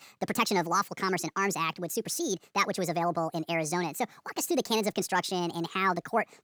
the protection of lawful commerce and arms act would supersede that which was available in Arizona. And so walk us through the canons of construction and how the court